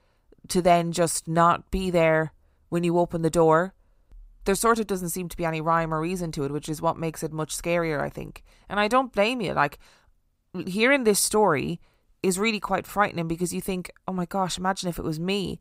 To then just not be there when you open the door. There sort of doesn't seem to be any rhyme or reason to it, which is what makes it much scarier, I think. And I don't blame you. Like, hearing this story is really quite frightening because you think, oh my gosh, imagine if it was me.